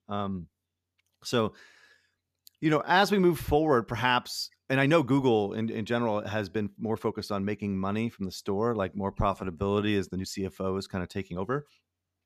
Um so you know, as we move forward, perhaps, and I know Google in, in general has been more focused on making money from the store, like more profitability as the new CFO is kind of taking over.